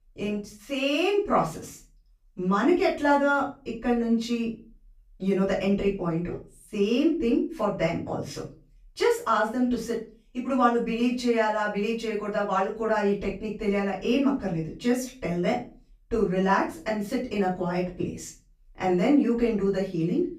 ఏం same process మనకి ఎట్లాగా ఇక్కడ నుంచి you know the entry point same thing for them also just ask them to SIT ఇప్పుడు వాళ్ళు బిలీవ్ చేయాలా బిలీవ్ చేయకూడదా వాళ్ళు కూడా ఈ టెక్నిక్ తెలియాలా ఏం అక్కర్లేదు just tell them to relax and set in eight place and then you can do the healing